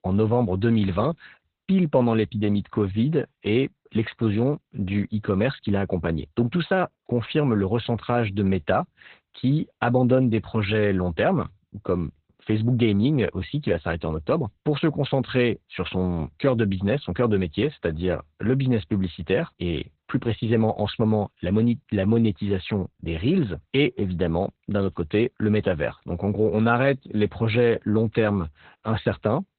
en novembre 2020, pile pendant l'épidémie de Covid et l'explosion du e-commerce qui l'a accompagné. Donc, tout ça confirme le recentrage de Meta qui abandonne des projets long terme, comme Facebook Gaming aussi qui va s'arrêter en octobre, pour se concentrer sur son cœur de business, son cœur de métier, c'est-à-dire le business publicitaire et. Plus précisément, en ce moment, la, moni- la monétisation des reels et évidemment, d'un autre côté, le métavers. Donc, en gros, on arrête les projets long terme incertains.